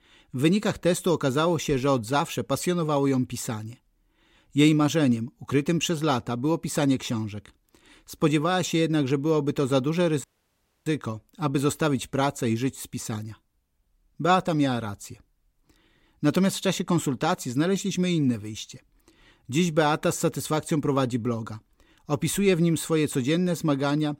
W wynikach testu okazało się, że od zawsze pasjonowało ją pisanie. Jej marzeniem, ukrytym przez lata, było pisanie książek. Spodziewała się jednak, że byłoby to za duże ryzyko, aby zostawić pracę i żyć z pisania. Beata miała rację. Natomiast w czasie konsultacji znaleźliśmy inne wyjście. Dziś Beata z satysfakcją prowadzi bloga, opisuje w nim swoje codzienne zmagania